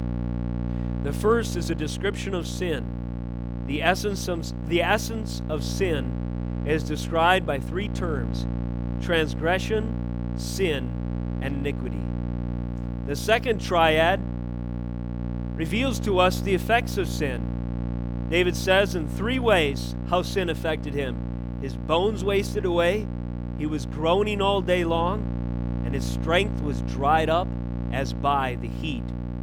The first is a description of sin. The essence of, the essence of sin is described by three terms transgression, sin, and iniquity. The second triad reveals to us the effects of sin. David says in three ways how sin affected him his bones wasted away, he was groaning all day long. And his strength was dried up as by the heat